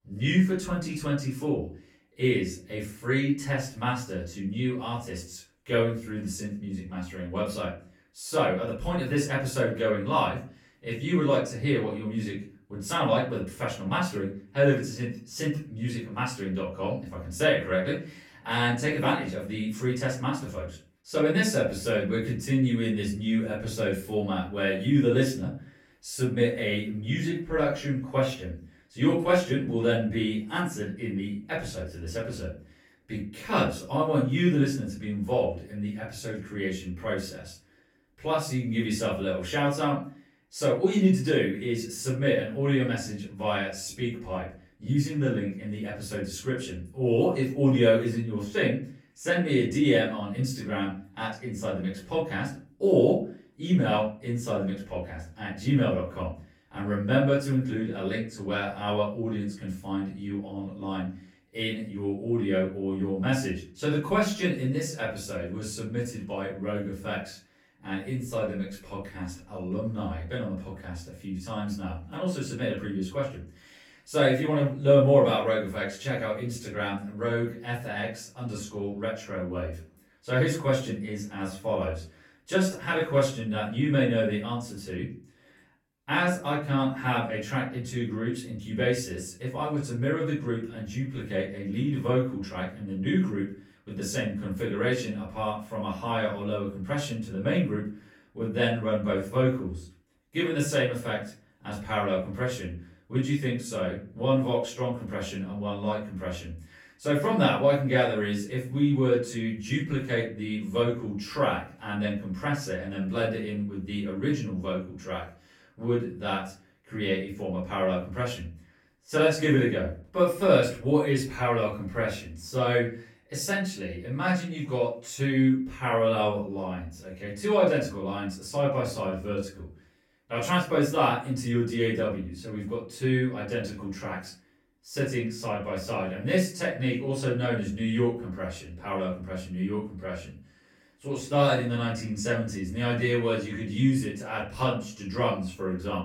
new for 2024 is a free test master to new artists going through the Synth Music Mastering website. So, at the point of this episode going live, if you would like to hear what your music would sound like with a professional mastering, head over to synth- synthmusicmastering.com, if I can say it correctly, and take advantage of the free test master, folks. So in this episode, we're continuing this new episode format where you, the listener, submit a music production question. So your question will then be answered in the episode of so this episode, because I want you, the listener to be involved in the episode creation process. Plus you can give yourself a little shout out. So all you need to do is submit an audio message via Speakpipe using the link in the episode description. Or if audio isn't your thing, Send me a DM on Instagram at Inside the Mix Podcast or email inside the Mix at gmail.com. And remember to include a link to where our audience can find you online in your audio or your message. So, the question in this episode was submitted by Rogue Effects. And inside the mix podcast alumni. Been on the podcast a few times now and also submitted a previous question. So, if you want to learn more about Rogue RogueFX, check out Instagram, roguefx underscore retrowave. So, his question is as follows Just had a question that you may know the answer to. As I can't have a track in two groups in Cubasis, if I were to mirror the group and duplicate a lead vocal track in the new group with the same configuration apart from a higher or lower compression to the main group, would then run both vocals, given the same effect as parallel compression. Would you think so? One vox strong compression and one light compression. So, from that, what I can gather is if we were to duplicate the vocal track and then compress it and then blend it in with the original vocal track, would that create a form of parallel compression? So let's give it a go. But first, what is parallel compression? So essentially, imagine you've got two parallel lines, okay, two identical lines, side by side, vertical. Now transpose that into your DAW. So we've got two identical tracks sitting side by side. And this technique, also known as New York compression, parallel compression, New York compression so it started in the 1970s and the idea was you could use it to add punch to drums for